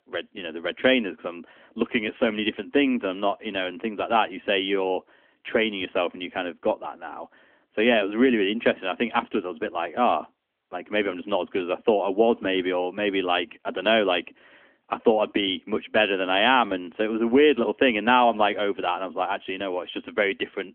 red, you know, the red trainers because I'm looking at so many different things and I'm not, you know, and things like that. You say you're training yourself and you kind of got that now. So yeah, it was really, really interesting. I think afterwards I was a bit like, ah, oh, like maybe I'm just not as good as I thought I was, maybe, or maybe like, I don't know, like I thought I'd be much better than I am. And so it was a weird little thing. And now I'm like over that. And I was like, actually, you know what? It's just a very